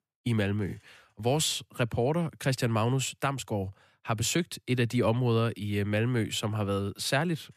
i Malmø. Vores reporter Christian Magnus Damsgaard har besøgt et af de områder i Malmø, som har været særligt